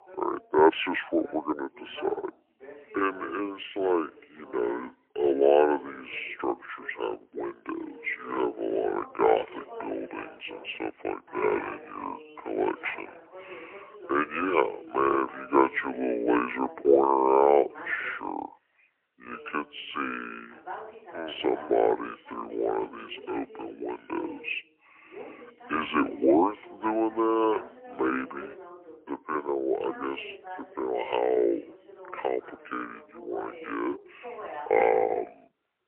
right that's just what we're gonna decide. And, and it's like, you know, a lot of these structures have windows. You have a lot of Gothic buildings and stuff like that in your collection. And yeah, man, if you got your little laser pointer out, sure. You could see mm-hmm. somebody through one of these open windows. Is it worth doing that? Maybe depending on, I guess, depending on how complicated you want to get, um,